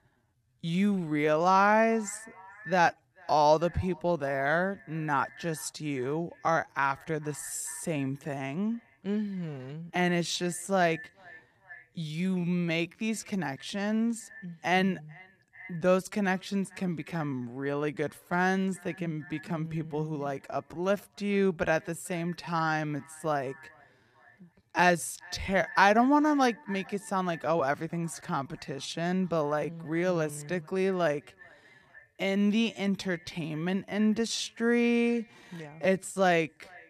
you realize that all the people there, not just you, are after the same thing. Mm-hmm. And it's just like you make these connections, mm-hmm. and those connections can become really good friends. They can become mm-hmm. people who like uplift you. But at the same time, it's like, as ter- I don't want to like make it sound like oh everything's competition but like mm-hmm. realistically like in the entertainment industry yeah. it's like